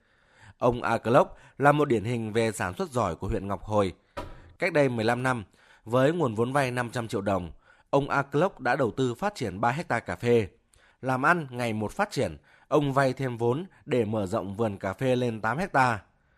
Ông A Clock là một điển hình về sản xuất giỏi của huyện Ngọc Hồi. Cách đây 15 năm, với nguồn vốn vay 500 triệu đồng, ông A Clock đã đầu tư phát triển 3 hecta cà phê. Làm ăn ngày một phát triển, ông vay thêm vốn để mở rộng vườn cà phê lên 8 hecta.